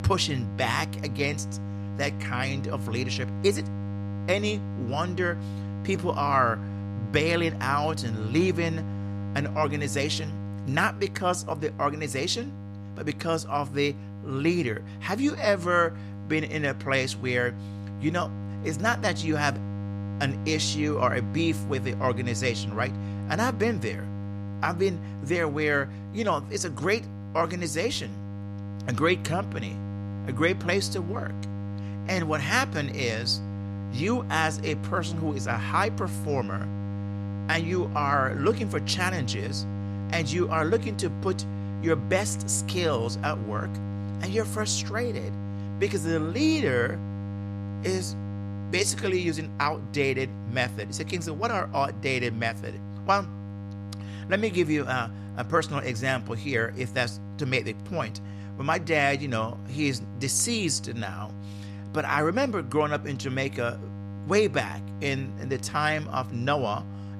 Pushing back against that kind of leadership? Is it any wonder people are bailing out and leaving an organization? Not because of the organization, but because of the leader. Have you ever been in a place where, you know, it's not that you have an issue or a beef with the organization, right? And I've been there. I've been there where, you know, it's a great organization, a great company. A great place to work. And what happened is you as a person who is a high performer and you are looking for challenges and you are looking to put your best skills at work and you're frustrated because the leader is basically using outdated method. He said, King said, What are outdated methods? Well, let me give you a, a personal example here, if that's to make the point. But my dad, you know, he's deceased now. But I remember growing up in Jamaica way back in, in the time of Noah,